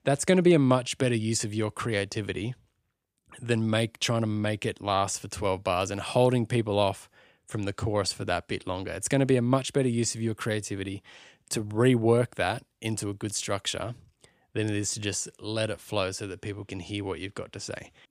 that's going to be a much better use of your creativity than make, trying to make it last for 12 bars and holding people off from the chorus for that bit longer. It's going to be a much better use of your creativity to rework that into a good structure than it is to just let it flow so that people can hear what you've got to say.